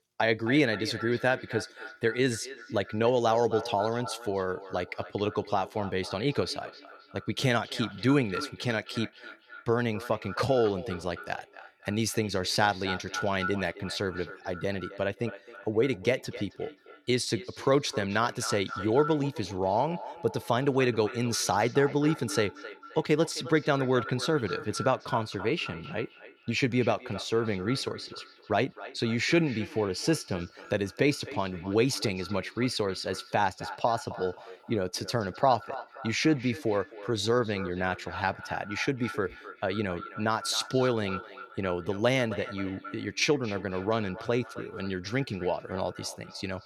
i agree and i disagree with that because there is like no allowable tolerance for like a political platform based on ecocide like we cannot keep doing this we cannot keep burning fucking coal and things like that and these things are sadly intertwined in that conservative identity but i think a way to get to people is to approach them not to say your belief is wrong but to find a way to go inside their belief and say okay let's break down the word conservative it's about conservation right you should be about conserving resources right so you shouldn't be for a system that is based upon wasting as much resource as fast as possible you know to turn a profit you should be for preserving your natural habitat you should be for uh, you know not spoiling you know the land that you your children are going to run and play through and you're drinking water and all these things you know